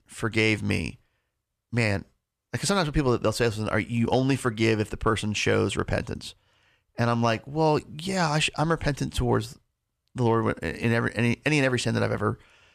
forgave me man because sometimes people they'll say this, are you only forgive if the person shows repentance and I'm like well yeah I sh- I'm repentant towards the Lord in every any, any and every sin that I've ever